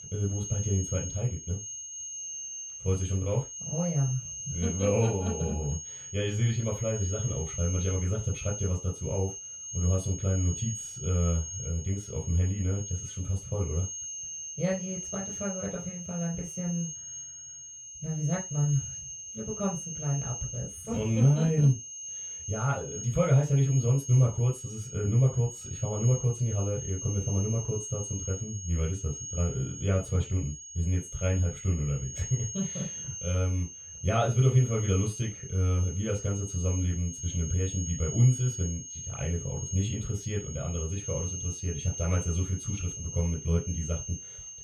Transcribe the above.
wo es bald ja den zweiten Teil gibt, ne? Freust du dich schon drauf? Oh ja. Oh, oh, oh, Ja, ich sehe dich immer fleißig Sachen aufschreiben, weil ich immer gesagt habe, schreib dir was dazu auf. Und du hast so einen kleinen Notiz-Dings äh, auf dem Handy, ne? Das ist schon fast voll, oder? Ja, die zweite Folge wird auf jeden Fall ein bisschen. Na, wie sagt man? Du bekommst einen kleinen Abriss. Oh nein! Ja, die Folge heißt ja nicht umsonst Nummer kurz. Das ist äh, Nummer kurz. Ich fahre mal Nummer mal kurz in die Halle. Ihr wir fahren mal Nummer mal kurz da zum Treffen. Wie weit ist das? Drei, ja, zwei Stunden. Wir sind jetzt dreieinhalb Stunden unterwegs. ähm, ja, es wird auf jeden Fall wieder lustig, äh, wie das ganze Zusammenleben zwischen den Pärchen wie bei uns ist, wenn sich der eine für Autos nicht interessiert und der andere sich für Autos interessiert. Ich habe damals ja so viele Zuschriften bekommen mit Leuten, die sagten,